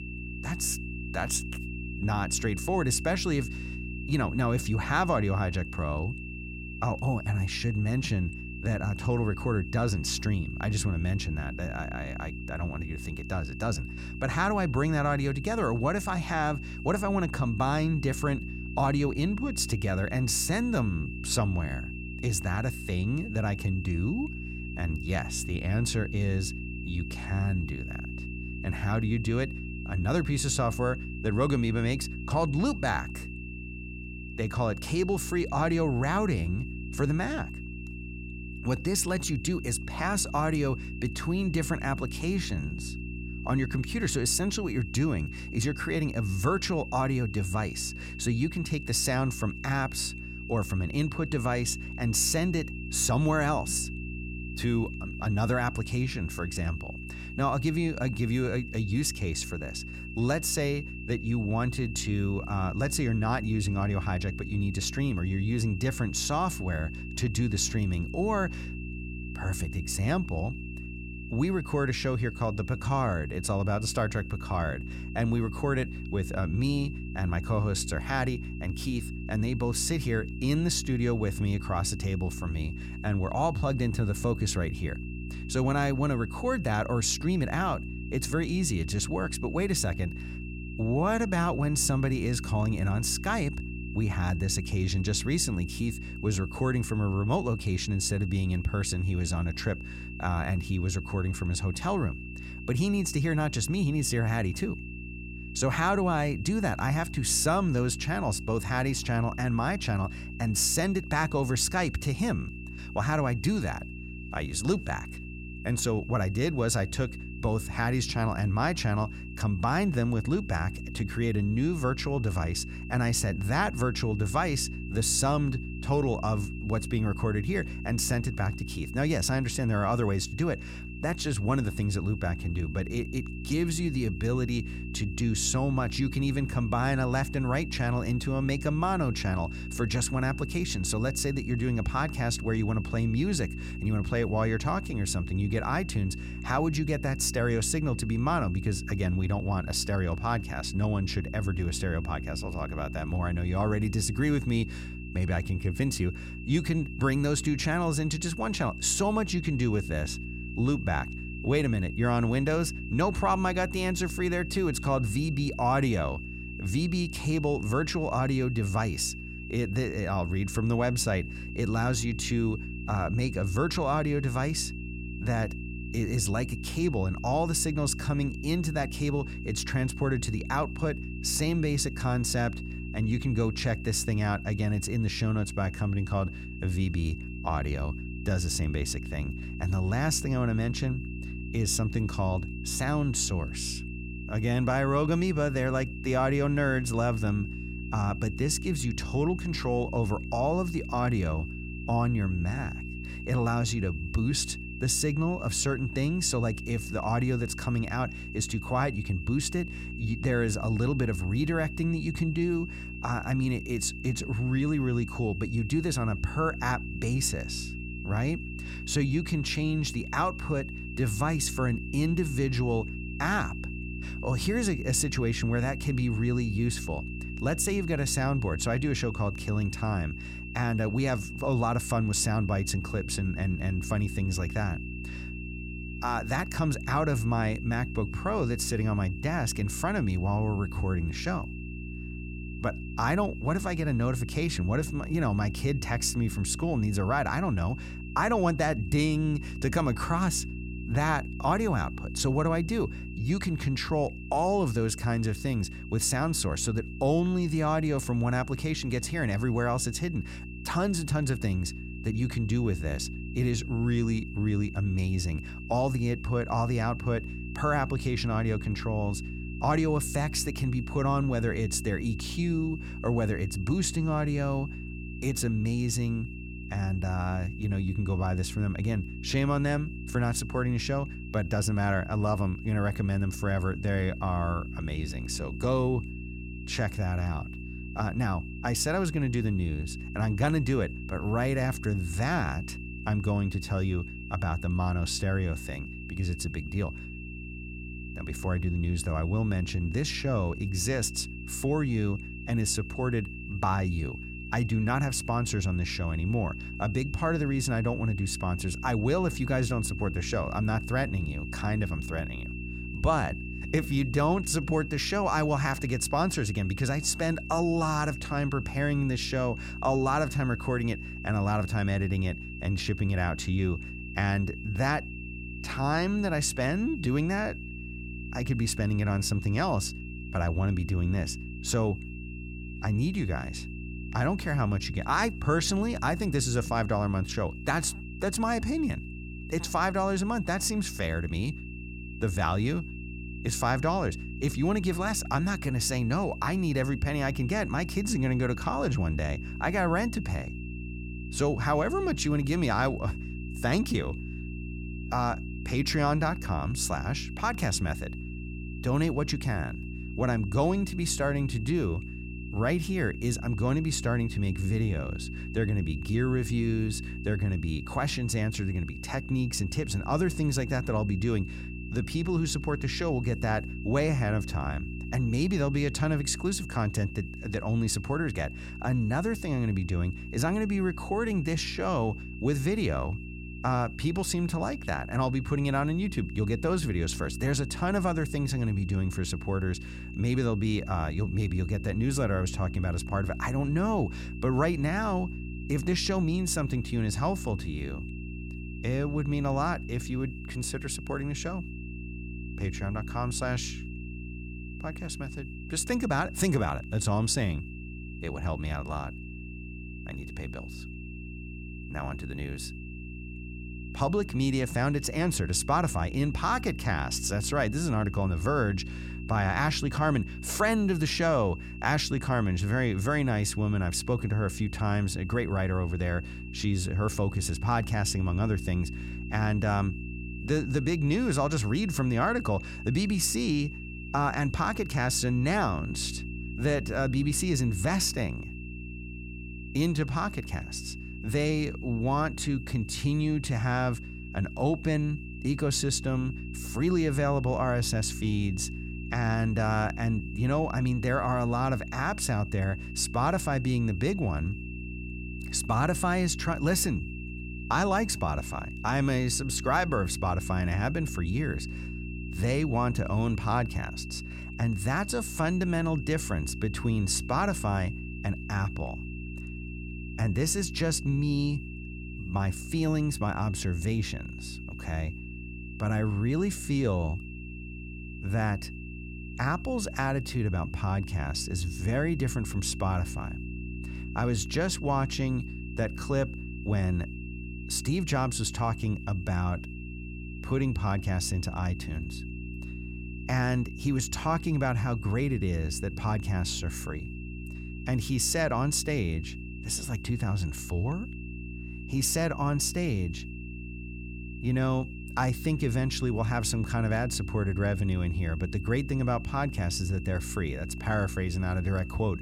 that's, that's not straightforward especially if you know now if you have audio hijack pro oh oh and i should mention that a uh, total recorder doesn't stream i just want to mention that I, I, I don't want you to think it does it doesn't but how do i bring that audio together or what if i have what if i want to combine different Audio inputs together and send them somewhere. Is that a thing that I can do? And yes, the answer is you can do that. And how do you do it? Another piece of software that Rogue Amoeba makes called Loopback. They call it cable free audio routing for the Mac. What this lets you do is pass audio between different applications. On your computer. So essentially, what you're doing is you're creating a virtual audio device. So you can take the sound from apps or from an input device and send it somewhere else to another application, for example. Now, I'll give you, I'll give you a, a use case for this. Let's say that you wanted to, uh, let's say you're not using Audio Hijack, but you need to stream, or you're using different software to do the streaming, or perfect example. We record a show here called The Picard. It's all about the Star Trek Picard. And we record it with uh, me and my co hosts are Hattie and Keith. And they both sit here in the studio with me across the table from me. And we're all plugged into the focus right here. So when I want to record that or stream it out, it's very easy. It just works. But wait a second. What about when somebody is calling in on Skype? We had this occasion just recently. Keith was recording from a remote location instead of being in person. He was on a trip uh, and he was recording from his hotel room. But he needs to hear not just me, he needs to hear Hattie too. So, how do I do that? I have to sum those channels, both Hattie's channel and my channel, and send it back over Skype to him. Well, how do I do that? I use Loopback. And so, what I did was I took both hattie's channel and my channel combined them with loopback to create a new virtual device, and i set that virtual device, the summed total of what's being recorded here, and sent it back to keith. now, yes, i understand there are other ways to do it. that's just one of the things that loopback can do, but it, it gives you the ability to do so much. you can even combine a left and right channel into a make-a-mono channel for just one application. so let's say that you're doing a podcast where you want to play music and you want to play it while you're talking or something, you get itunes. how would you get that? stereo signal to be mono because again we don't want a stereo podcast no one should ever do a stereo podcast i'll talk about that more i know you already disagree with me maybe i can convince you you can bring those two channels into just one channel so much you can do with this loop back wait a minute you're on windows no problem i got the answer free there too it's called vb audio vb cable virtual audio device it, that it, i'll read from the website it allows you to uh, make a virtual audio device that it is like a cable, and all the signals coming into that cable, it's transported to the output. Same basic concept, and you can go check this thing out again. It's in the show notes by a company called VB Audio. Does the same basic thing, and the last thing I want to mention is something called Sound Source. Again, by Rogue Amoeba, they're like the audio nerds, love them. Uh, but this gives you total control over all of the audio on your Mac. It allows you to boost the signal of certain things. So like if the audio that's coming out is too quiet, you can boost it. You, there is a little bit of redirecting that you can do. Uh, I mean, it, it's it's really, really cool, but you do this on a per app basis, right? So you can change the output device for an individual app. Well here's a, a situation where that can be really useful. Let's say you've got a soundboard. So I do a show called Killing Time. and uh, we have a lot of fun with sound bites and clips and and, and funny things like that. Uh, that comes out of my MacBook Pro that's sitting on my desk in front of me while we're recording the show. But I don't what if I get a notification? What if, my, you know, my kid texts me from school and needs a ride? I don't know. I don't want that ding to come across that audio output. So what do I do? You can control all of those kinds of things with sound source so that only the audio from one application gets here and everywhere else it's hidden. Tons and tons of things that you can do with this. It is really really amazing. All the input, all the output, per application audio controls, audio effects that can be put on whether it's their EQ or whether it's boosting audio. It's amazing. And uh, you know you can go buy this from them again. Shame on them for not supporting the show, but it doesn't matter. I love them. I'm gonna recommend them forever. They are amazing. So go check that out. Uh, now, I said I was gonna do the news, and I'm gonna do it. But right after that, I'm going to tell you about the mono stereo thing because it's a big deal. Now, before I do the news, though, I will mention this show exists for you and is supported by you. I do not have sponsors on this show anymore. A big part of the reason I don't want to do sponsors, I will if you guys don't support the show. I'm not threatening you, kind of, I'm threatening you. But if you don't support the show, I will have to get sponsors again because I spend a lot of time preparing this show, a lot of time recording it, and a lot of time editing it and shipping it out to you. And that time that I spend doing that, I could be spending it on something else, but I want to be doing this. So I need you guys i don't care how much you get i personally i think this is a $5 a month show that's that's my opinion it's $5 a month that seems fair to me the value is $5 if you want to give less i'm not going to say no i need every penny i can get my kids are going to go to college one day i got rent to pay so however much you want to give me i thank you uh, patreon.com slash podcast method donate what you can what i'm going to be starting to do right here is i'm going to be starting to make videos they're going to be gear reviews they're going to be questions answered they're going to be techniques and tips and other things like that that i'll be doing the people who support the show will get that way ahead of time and maybe there'll be a ton of exclusive content that, that only supporters get another thing i'm going to be doing is i'm going to be recording this show with video uh, people seem to like that and i'll be putting it on in youtube you'll get those videos first there's a ton of other things i'm going to be doing for supporters maybe they'll be uh, you'll maybe you'll get that newsletter i was talking about as part of it i don't know but right now if this show means something to you and is helpful to you it would mean a lot if you would consider supporting the show patreon.com slash podcast method. just think about it think about it that's all i'm saying it would help me out a lot i need to pay bills now on to the news. Public media found its answer to Spotify in pocket casts. That's right. This is an article on The Verge by Ashley Carmen, friend of the show. Ashley Carman she's a very, very nice woman. I've spoken to her a few times, a great writer over there. She's, her focus is podcasting among other things. And um, the, the big news, I'll just read from the article. The BBC uh, and pocket casts announced that uh, BBC is investing into pocket casts. They want to continue to have an open ecosystem, freely available RSS feeds. And, uh, and, you know, I mean, there are a lot of apps out there, Spotify being the big one. Spotify is trying, listen, I like Spotify. I'm a subscriber of Spotify and I have been for years. They want to own podcasts. And that's a fundamental difference between Spotify and Apple. And this is just me, my feelings, my observations. Okay. But I really feel that Apple's attitude about podcasts is very different from Spotify. I was just watching that clip when Steve Jobs was talking about putting podcasts into iTunes. And he was talking about how great it is that podcasts are free. And he said on stage, this is like 2004 he said on stage you know i think eventually we'll have some kind of ad supported revenue in here but the great thing about podcasts is that they're free that's paraphrasing not a direct